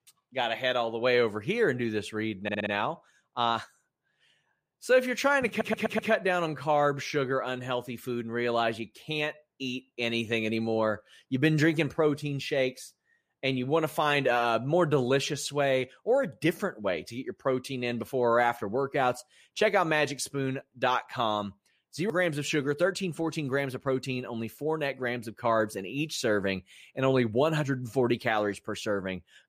Got to head all the way over here and do this read now. Uh, so if you're trying to cut down on carbs, sugar, unhealthy food, and realize you can't eat anything anymore, you've been drinking protein shakes. And you want to find a more delicious way or a different way to get your protein in before or after workouts, check out magic spoon.com. Zero grams of sugar, 13, 14 grams of protein, only four net grams of carbs in each serving, and only 140 calories per serving.